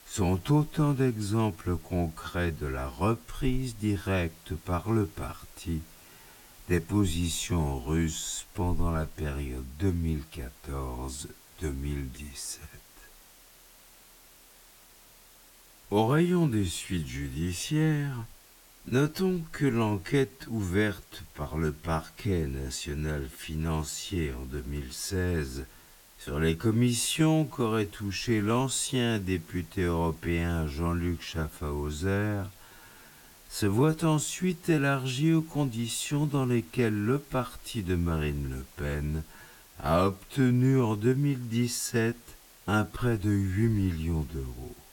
sont autant d'exemples concrets de la reprise directe par le parti des positions russes pendant la période 2014-2017. Au rayon des suites judiciaires, notons que l'enquête ouverte par le parquet national financier en 2016 sur les commissions qu'aurait touché l'ancien député européen Jean-Luc Schaffhauser se voit ensuite élargie aux conditions dans lesquelles le parti de Marine Le Pen a obtenu en 2017 un prêt de 8 millions d'euros.